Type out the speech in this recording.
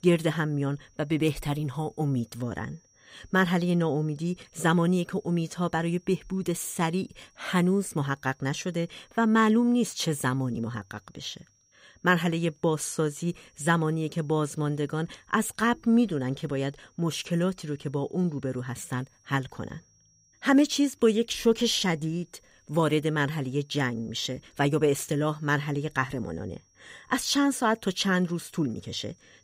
گرد هم میان و به بهترین ها امیدوارن مرحله ناامیدی زمانیه که امیدها برای بهبود سریع هنوز محقق نشده و معلوم نیست چه زمانی محقق بشه مرحله بازسازی زمانی که بازماندگان از قبل میدونن که باید مشکلاتی رو که با اون روبرو هستن حل کنن همه چیز با یک شوک شدید وارد مرحله جنگ میشه و یا به اصطلاح مرحله قهرمانانه از چند ساعت تا چند روز طول میکشه